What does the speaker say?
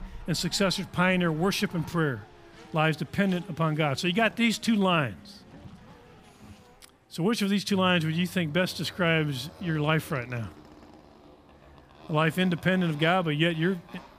and successors pioneer worship and prayer, lives dependent upon God. So, you got these two lines. So, which of these two lines would you think best describes your life right now? A life independent of God, but yet you're